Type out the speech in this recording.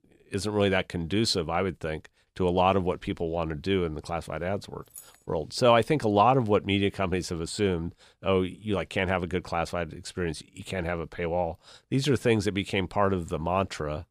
isn't really that conducive, I would think, to a lot of what people want to do in the classified ads world. So I think a lot of what media companies have assumed oh, you like can't have a good classified experience, you can't have a paywall. These are things that became part of the mantra.